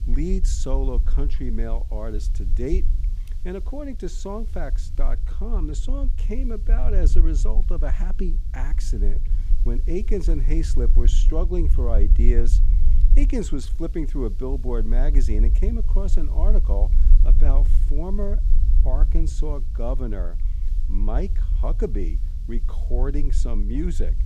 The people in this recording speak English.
lead solo country male artist to date and according to songfacts.com the song came about as a result of a happy accident when akins and hayslip were struggling for ideas Aikens was flipping through a Billboard magazine and came across an article about former Arkansas Governor Mike Huckabee recording some music.